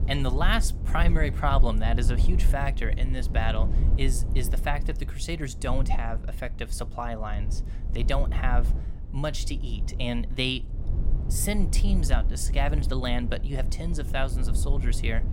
and the last primary problem that is a huge factor in this battle is is the fact that the crusaders don't have effective supply lines they don't have much to eat and they send teams out to scavenge the land but you have tens of thousands of soldiers here